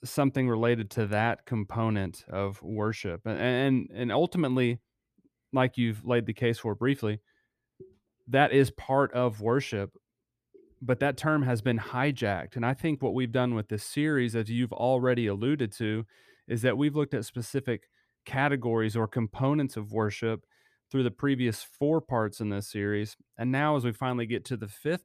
something related to that component of worship, and, and and ultimately, like you've laid the case for briefly, that is part of worship. But that term has been hijacked, and I think what we've done with this series, as you've already alluded to, is that we've looked at specific. Categories or components of worship through the previous four parts in this series. And now, as we finally get to the